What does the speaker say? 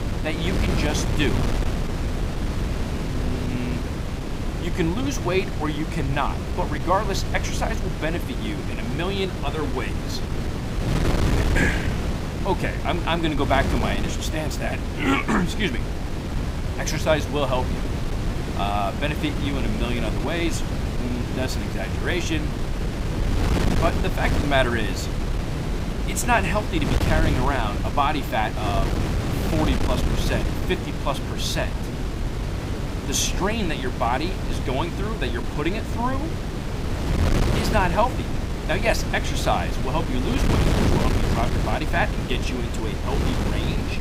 that you can just do. Mm, you can lose weight or you cannot. But regardless, exercise will benefit you in a million other ways. Okay, I'm, I'm going to go back to my initial stance that, excuse me, exercise will help you, uh, benefit you in a million other ways. Mm, that's an exaggeration. But the fact of the matter is, it's not healthy to be carrying around a body fat of 40 plus percent, 50 plus percent. The strain that your body is going through, that you're putting it through, is not healthy now yes, exercise will help you lose weight, which will help you drop your body fat and get you into a healthy range.